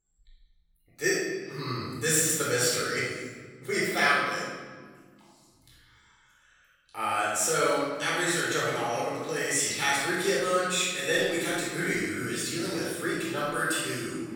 this, mm, this is the mystery. we found it. Uh, so, after he starts jumping all over the place, he attacks Ruki a bunch, and then we cut to Uduyu, who is dealing with freak number two.